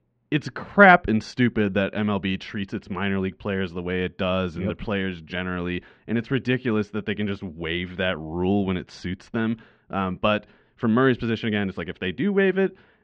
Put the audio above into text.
It's crap and stupid that MLB treats its minor league players the way it does, and yep. the players generally. And it's ridiculous that they can just waive that rule when it suits them. Um, but from Murray's position again, it's like if they do waive it